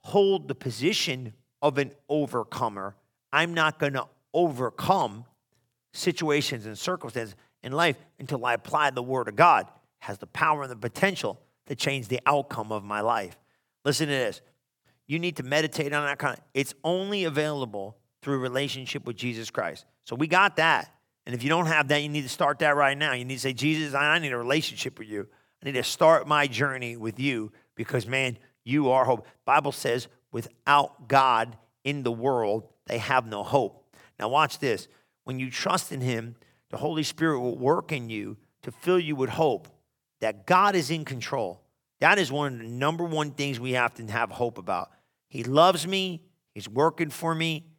hold the position of an overcomer, i'm not going to overcome situations and circumstances in life until i apply the word of god it has the power and the potential to change the outcome of my life. listen to this. you need to meditate on that kind of, it's only available through relationship with jesus christ. so we got that. And if you don't have that you need to start that right now. You need to say Jesus, I need a relationship with you. I need to start my journey with you because man, you are hope. Bible says without God in the world they have no hope. Now watch this. When you trust in him, the Holy Spirit will work in you to fill you with hope that God is in control. That is one of the number one things we have to have hope about. He loves me, he's working for me,